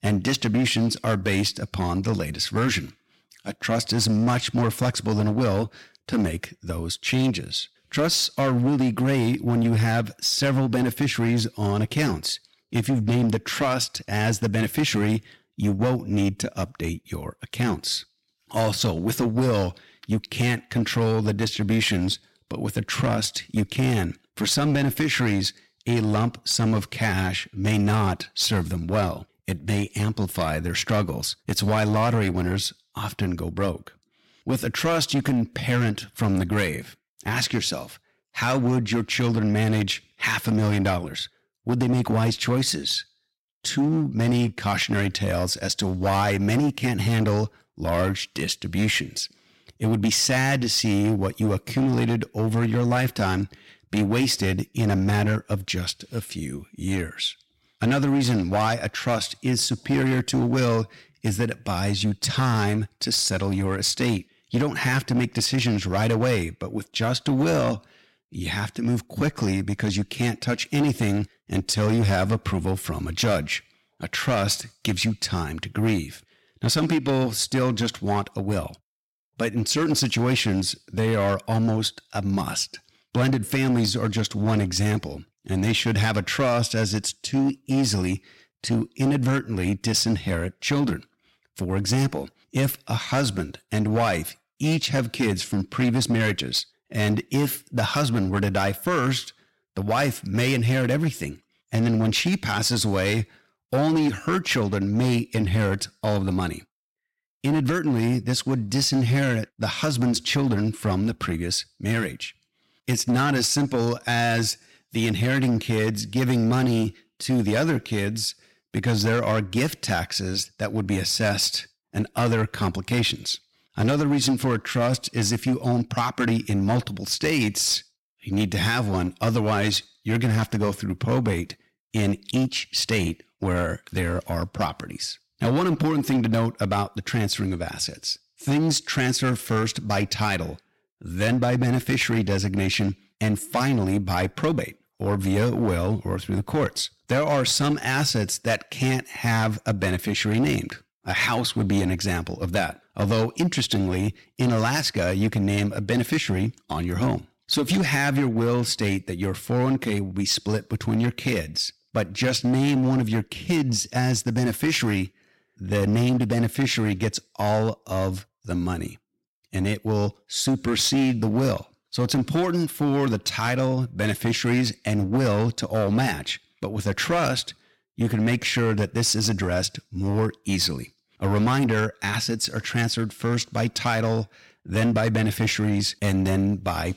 and distributions are based upon the latest version. A trust is much more flexible than a will to make those changes. Trusts are really great when you have several beneficiaries on accounts. If you've named the trust as the beneficiary, you won't need to update your accounts. Also, with a will, you can't control the distributions, but with a trust, you can. For some beneficiaries, a lump sum of cash may not serve them well. It may amplify their struggles. It's why lottery winners. Often go broke. With a trust, you can parent from the grave. Ask yourself, how would your children manage half a million dollars? Would they make wise choices? Too many cautionary tales as to why many can't handle large distributions. It would be sad to see what you accumulated over your lifetime be wasted in a matter of just a few years. Another reason why a trust is superior to a will. Is that it buys you time to settle your estate? You don't have to make decisions right away, but with just a will, you have to move quickly because you can't touch anything until you have approval from a judge. A trust gives you time to grieve. Now, some people still just want a will, but in certain situations, they are almost a must. Blended families are just one example, and they should have a trust as it's too easily to inadvertently disinherit children. For example, if a husband and wife each have kids from previous marriages, and if the husband were to die first, the wife may inherit everything. And then when she passes away, only her children may inherit all of the money. Inadvertently, this would disinherit the husband's children from the previous marriage. It's not as simple as the inheriting kids giving money to the other kids. Because there are gift taxes that would be assessed and other complications. Another reason for a trust is if you own property in multiple states, you need to have one. Otherwise, you're gonna have to go through probate in each state where there are properties. Now, one important thing to note about the transferring of assets things transfer first by title, then by beneficiary designation, and finally by probate or via will or through the courts. There are some assets that can't have a beneficiary named. A house would be an example of that. Although, interestingly, in Alaska, you can name a beneficiary on your home. So if you have your will state that your 401k will be split between your kids, but just name one of your kids as the beneficiary, the named beneficiary gets all of the money and it will supersede the will. So it's important for the title, beneficiaries, and will to all match. But with a trust, you can make sure that this is addressed more easily. A reminder assets are transferred first by title, then by beneficiaries, and then by